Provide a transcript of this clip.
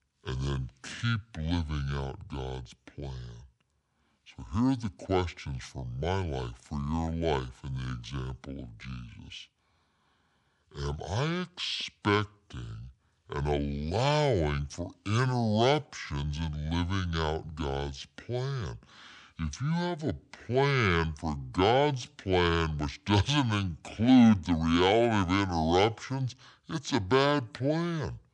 and then keep living out god's plan so here are the questions for my life for your life in the example of jesus Am I expecting and allowing for interruptions in living out God's plan? If you have a plan for God's plan which doesn't include the reality of interruptions, it's a bad plan.